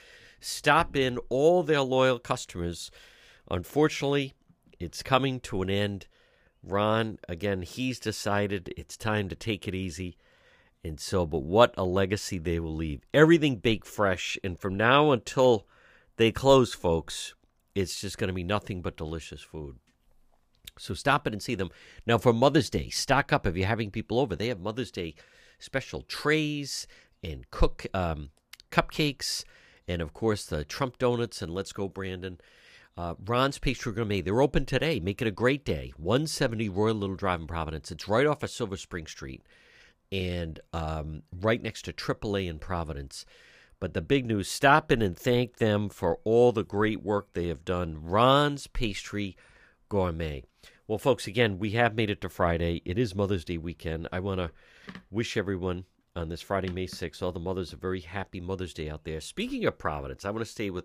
Stop in. All their loyal customers unfortunately it's coming to an end ron again he's decided it's time to take it easy and so but what a legacy they will leave everything baked fresh and from now until they close folks it's just going to be nothing but delicious food so stop it and see them now for mother's day stock up if you're having people over they have mother's day special trays and cook um, cupcakes and of course the trump donuts and let's go brandon uh, Ron's Pastry Gourmet. They're open today. Make it a great day. 170 Royal Little Drive in Providence. It's right off of Silver Spring Street and um, right next to AAA in Providence. But the big news stop in and thank them for all the great work they have done. Ron's Pastry Gourmet. Well, folks, again, we have made it to Friday. It is Mother's Day weekend. I want to wish everyone on this Friday, May 6th, all the mothers a very happy Mother's Day out there. Speaking of Providence, I want to stay